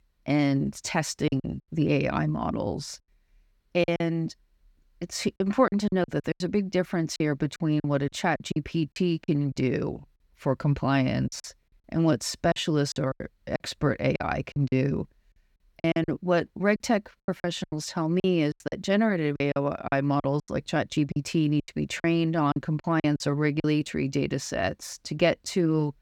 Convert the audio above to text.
and testing the AI models and it's important to note that there's a big difference here between what a ChatGPT can do for compliance and what specialist or expert AI can do and what regtech professionals tell me is that generative AI models like ChatGPT need to be trained on compliance or regulatory data sets to get to